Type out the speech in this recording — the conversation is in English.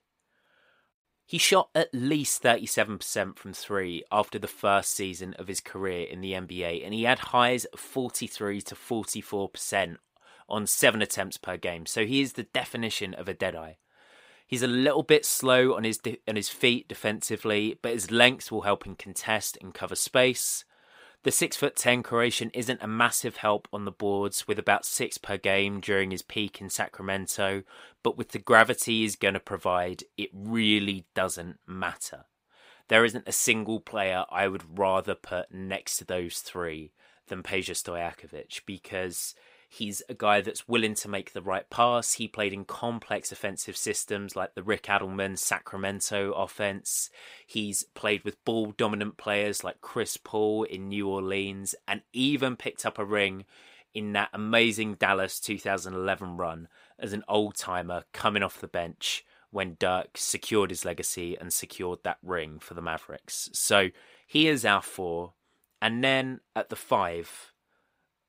He shot at least 37% from three after the first season of his career in the NBA, and he had highs of 43 to 44% on seven attempts per game, so he is the definition of a Deadeye. He's a little bit slow on his de- on his feet defensively, but his length will help him contest and cover space. The 6'10 Croatian isn't a massive help on the boards, with about six per game during his peak in Sacramento. But with the gravity he's going to provide, it really doesn't matter. There isn't a single player I would rather put next to those three than Peja Stojakovic because he's a guy that's willing to make the right pass. He played in complex offensive systems like the Rick Adelman Sacramento offense. He's played with ball dominant players like Chris Paul in New Orleans, and even picked up a ring in that amazing Dallas two thousand and eleven run. As an old timer coming off the bench when Dirk secured his legacy and secured that ring for the Mavericks. So he is our four. And then at the five,